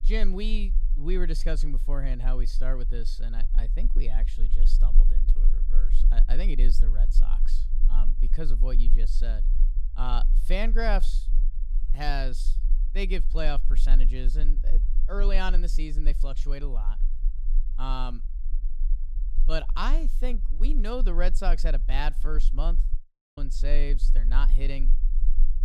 Jim, we we were discussing beforehand how we start with this, and I, I think we actually just stumbled into it reverse. I, I think it is the Red Sox, um, because of what you just said. Uh, Fangraphs has, they give playoff percentages, and early on in the season, they fluctuate a lot. Um. But I think we know the Red Sox had a bad first month. They blowing saves. They're not hitting.